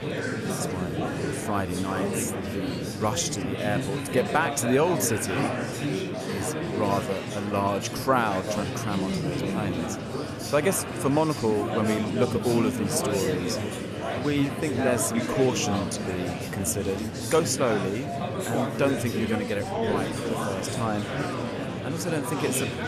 And that's why on Friday nights, the rush to the airport to get back to the old city is rather a large crowd trying to cram onto those planes. So I guess for Monaco, when we look at all of these stories, we think there's some caution to be considered. Go slowly and don't think you're going to get it right the first time. And also, don't think it's a